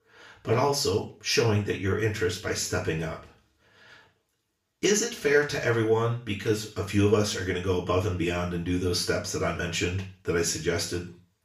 but also showing that your interest by stepping up is it fair to everyone because a few of us are going to go above and beyond and do those steps that i mentioned that i suggested